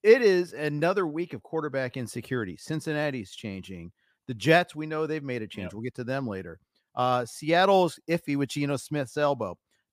It is another week of quarterback insecurity. Cincinnati's changing. The Jets, we know they've made a change. Yeah. We'll get to them later. Uh, Seattle's iffy with Geno Smith's elbow.